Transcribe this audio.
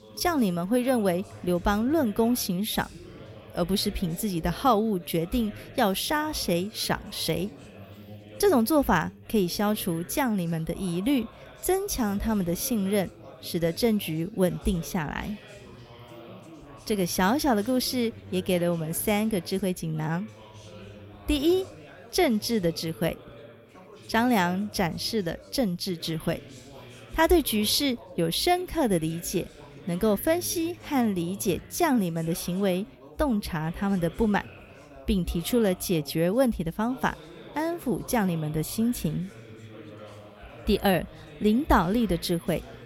将领们会认为刘邦论功行赏，而不是凭自己的好恶决定要杀谁、赏谁。这种做法可以消除将领们的疑虑，增强他们的信任，使得政局稳定下来。这个小小的故事也给了我们三个智慧锦囊。第一，政治的智慧，张良展示了政治智慧。他对局势有深刻的理解，能够分析和理解将领们的行为，洞察他们的不满，并提出了解决问题的方法，安抚将领们的心情。第二，领导力的智慧